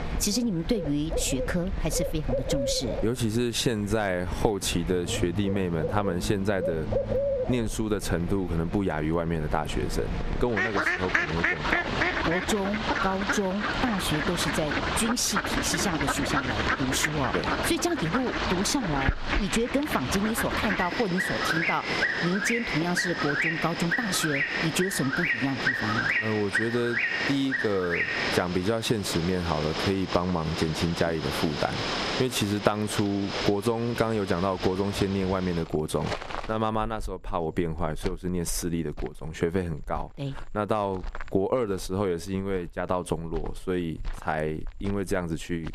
，其实你们对于学科还是非常的重视，尤其是现在后期的学弟妹们，他们现在的。念书的程度可能不亚于外面的大学生，跟我那个时候可能又更高了。国中、高中、大学都是在军系体系下的学校来读书哦、喔。对，所以这样一路读上来，你觉得跟坊间你所看到或你所听到民间同样是国中、高中、大学，你觉得什么不一样的地方啊？呃，我觉得第一个讲比较现实面好了，可以帮忙减轻家里的负担，因为其实当初国中刚刚有讲到，国中先念外面的国中。那妈妈那时候怕我变坏，所以我是念私立的国中，学费很高对。那到国二的时候，也是因为家道中落，所以才因为这样子去